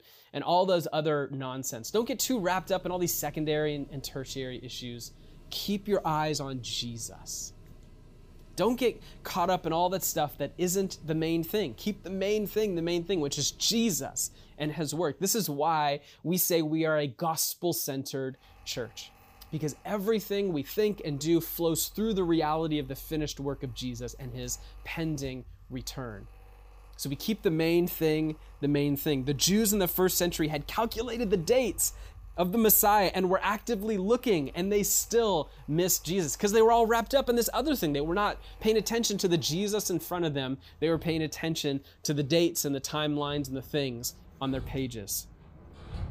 and all those other nonsense. Don't get too wrapped up in all these secondary and, and tertiary issues. Keep your eyes on Jesus. Don't get caught up in all that stuff that isn't the main thing. Keep the main thing, the main thing, which is Jesus and His work. This is why we say we are a gospel centered church, because everything we think and do flows through the reality of the finished work of Jesus and His pending return. So we keep the main thing, the main thing. The Jews in the first century had calculated the dates. Of the Messiah, and were actively looking, and they still missed Jesus because they were all wrapped up in this other thing. They were not paying attention to the Jesus in front of them, they were paying attention to the dates and the timelines and the things on their pages.